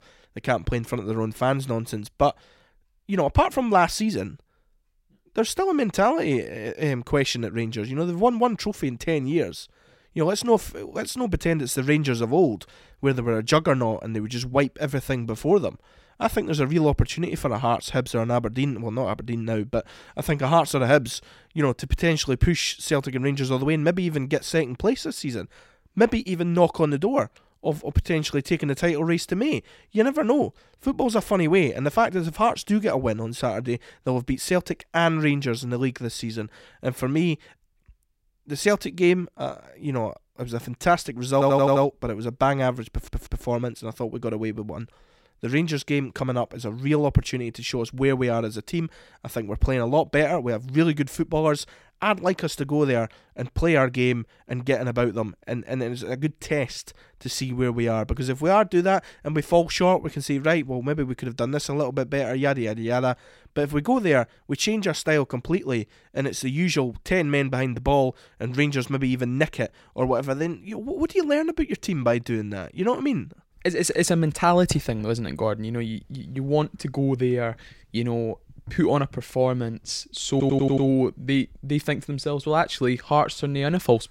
they can't play in front of their own fans nonsense. But you know, apart from last season, there's still a mentality um, question at Rangers. You know, they've won one trophy in ten years. You know, let's no f- let's not pretend it's the Rangers of old where they were a juggernaut and they would just wipe everything before them. I think there's a real opportunity for a Hearts, Hibs, or an Aberdeen. Well, not Aberdeen now, but I think a Hearts or the Hibs, you know, to potentially push Celtic and Rangers all the way and maybe even get second place this season. Maybe even knock on the door of, of potentially taking the title race to me. You never know. Football's a funny way. And the fact is, if Hearts do get a win on Saturday, they'll have beat Celtic and Rangers in the league this season. And for me, the Celtic game, uh, you know, it was a fantastic result, but it was a bang average performance, and I thought we got away with one the rangers game coming up is a real opportunity to show us where we are as a team. i think we're playing a lot better. we have really good footballers. i'd like us to go there and play our game and get in about them. and, and it's a good test to see where we are. because if we are, do that, and we fall short, we can say, right, well, maybe we could have done this a little bit better. yada, yada, yada. but if we go there, we change our style completely, and it's the usual 10 men behind the ball. and rangers, maybe even nick it, or whatever. then you know, what do you learn about your team by doing that? you know what i mean? It's, it's, it's a mentality thing, though, isn't it, Gordon? You know, you, you want to go there, you know, put on a performance, so they they think to themselves, well, actually, Hearts are now in a false